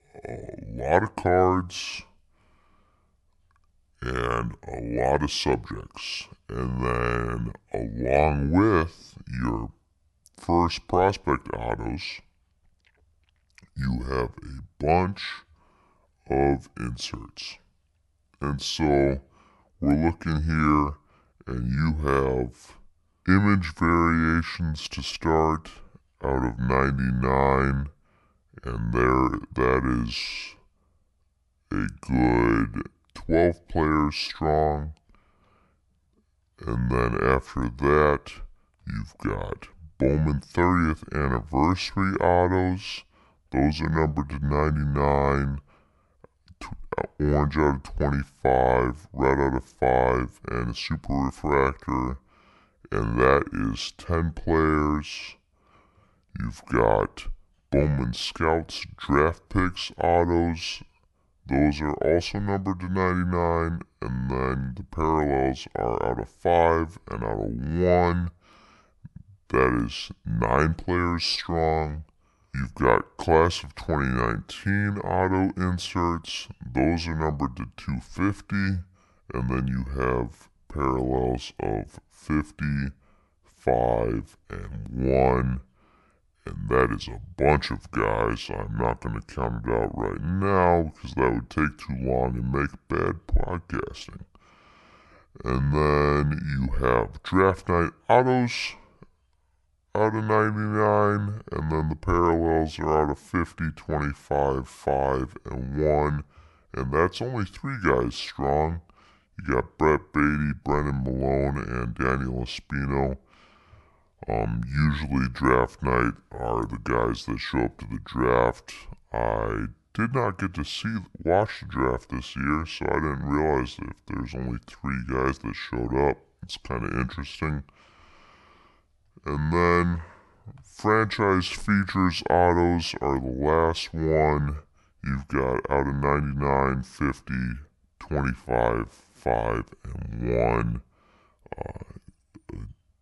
a lot of cards and a lot of subjects and then along with your first prospect autos you have a bunch of inserts and so we're looking here and you have image variations to start out of 99 and there, that is a good 12 players strong. And then after that, you've got Bowman 30th Anniversary Autos. Those are numbered to 99, t- orange out of 25, red out of 5, and a Super Refractor. And that is 10 players. You've got Bowman Scouts Draft Picks Autos. Those are also numbered to 99. And then the Parallels are out of 5 and out of 1, that is 9 players strong. You've got class of 2019 auto inserts. Those are numbered to 250. And then you have parallels of 50, 5, and 1. And that is a bunch of guys. I'm not going to count it out right now because that would take too long and make bad podcasting. And then you have draft night autos out of 99. And then the parallels are out of 50, 25, 5, and 1. And that's only three guys strong. You got Brett Beatty, Brendan Malone, and Daniel Espino. Um, usually, draft night are the guys that show up to the draft. I did not get to see watch the draft this year, so I didn't realize that if there's only three guys that showed up. It's kind of interesting. And then, franchise features autos are the last one. You've got out of 99, 50, 25, 5, and 1. Uh, a